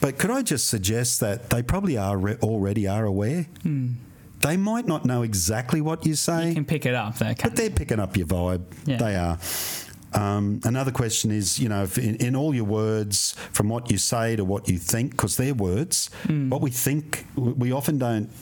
but could I just suggest that they probably are re- already are aware. Mm. They might not know exactly what you say. You can pick it up, though, but they're you? picking up your vibe. Yeah. They are. Um, another question is, you know, if in, in all your words, from what you say to what you think, because they're words. Mm. What we think, we often don't.